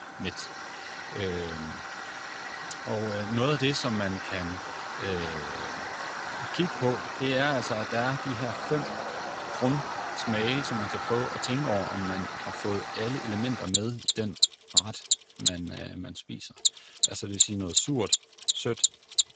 med. Øh, og øh, noget af det, som man kan øh, kigge på, det er altså, at der er de her fem grundsmage, som man kan prøve at tænke over, om man har fået alle elementer med i den ret, man, øh, man spiser. Altså det vil sige noget surt, sødt,